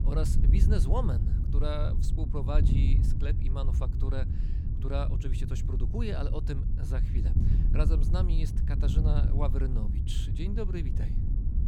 oraz bizneswoman, która współprowadzi sklep i manufakturę, która oczywiście coś produkuje, ale o tym za chwilę. Razem z nami jest Katarzyna Ławrynowicz. Dzień dobry, witaj.